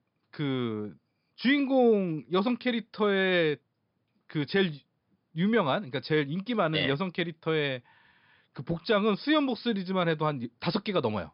그~ 주인공 여성 캐릭터의 그~ 제일 유명한 그니까 제일 인기 많은 네. 여성 캐릭터의 그 복장은 수연복슬리지만 해도 한 (5개가) 넘어요.